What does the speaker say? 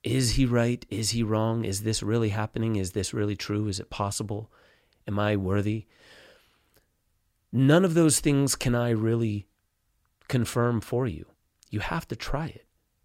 is he right? Is he wrong? Is this really happening? Is this really true? Is it possible? Am I worthy? None of those things can I really confirm for you. You have to try it.